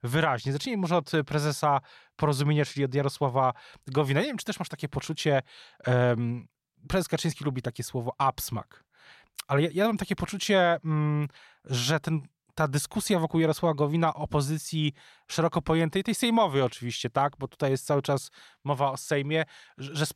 wyraźnie. Zacznijmy może od prezesa Porozumienia, czyli od Jarosława Gowina. Nie wiem, czy też masz takie poczucie. E, prezes Kaczyński lubi takie słowo Absmak, ale ja, ja mam takie poczucie, mm, że ten ta dyskusja wokół Jarosława Gowina o szeroko pojętej, tej sejmowej oczywiście, tak, bo tutaj jest cały czas mowa o sejmie, że, że